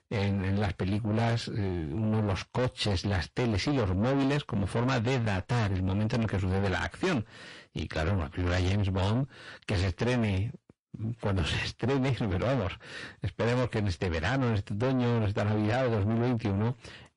en, en las películas eh, uno los coches las teles y los móviles como forma de datar el momento en el que sucede la acción y claro una película James Bond que se estrene cuando se estrene pero vamos esperemos que en este verano en este otoño en esta navidad de 2021